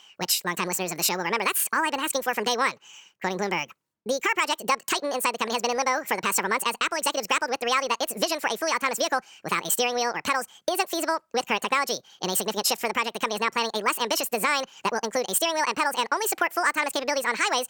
which longtime listeners of the show will remember that's all I've been asking for from day one. Quoting Bloomberg. The car project, dubbed Titan, inside the company has been in limbo for the past several months as Apple executives grappled with the reality that its vision for a fully autonomous vehicle without a steering wheel or pedals isn't feasible with current technology. In a significant shift for the project, the company is now planning a less ambitious design that will include a steering wheel and pedals and only support full autonomous capabilities on highways,